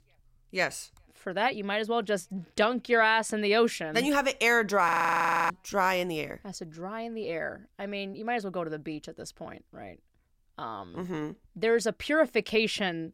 yes for that you might as well just dunk your ass in the ocean then you have it air dry dry in the air it has to dry in the air i mean you might as well go to the beach at this point right um, mm-hmm. there's a purification